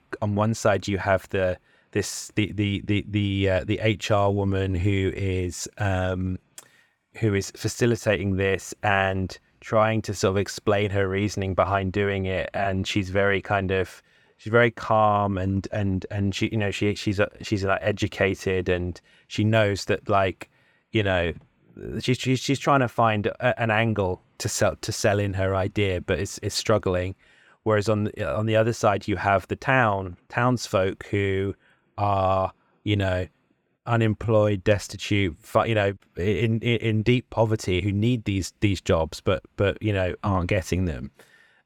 on one side you have the this the the the, the uh the hr woman who is um who is facilitating this and trying to sort of explain her reasoning behind doing it and she's very kind of She's very calm, and and and she, you know, she she's uh, she's like uh, educated, and she knows that, like, you know, she's she, she's trying to find a, an angle to sell to sell in her idea, but it's, it's struggling. Whereas on on the other side, you have the town townsfolk who are you know unemployed, destitute, you know, in in, in deep poverty, who need these these jobs, but but you know aren't getting them